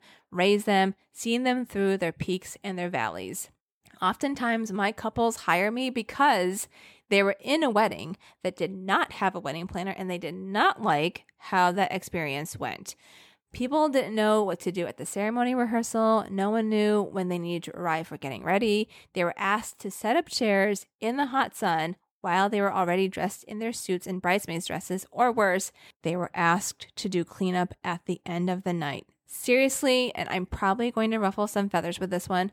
raised them, seen them through their peaks and their valleys. Oftentimes, my couples hire me because they were in a wedding that did not have a wedding planner and they did not like how that experience went. People didn't know what to do at the ceremony rehearsal. No one knew when they needed to arrive for getting ready. They were asked to set up chairs in the hot sun while they were already dressed in their suits and bridesmaids' dresses, or worse, they were asked to do cleanup at the end of the night. Seriously, and I'm probably going to ruffle some feathers with this one.